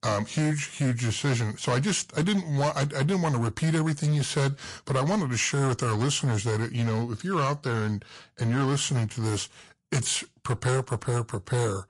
Um, huge, huge decision. So I just I didn't want I, I didn't want to repeat everything you said, but I wanted to share with our listeners that you know if you're out there and and you're listening to this it's prepare, prepare, prepare.